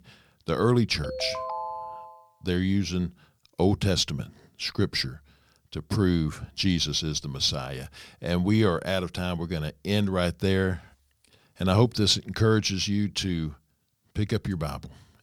the early church they're using old testament scripture to prove jesus is the messiah and we are out of time we're going to end right there and i hope this encourages you to pick up your bible